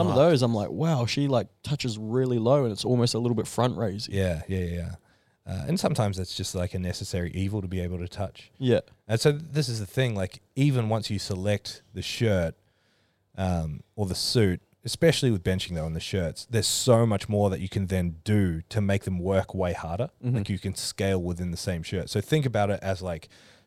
oh. of those, I'm like, wow, she like touches really low, and it's almost a little bit front raising. Yeah, yeah, yeah. Uh, and sometimes that's just like a necessary evil to be able to touch. Yeah. And so this is the thing. Like even once you select the shirt um, or the suit especially with benching though on the shirts there's so much more that you can then do to make them work way harder mm-hmm. like you can scale within the same shirt so think about it as like